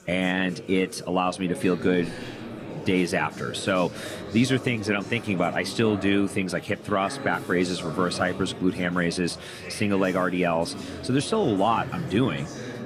and it allows me to feel good days after. So these are things that I'm thinking about. I still do things like hip thrusts, back raises, reverse hypers, glute ham raises, single leg RDLs. So there's still a lot I'm doing.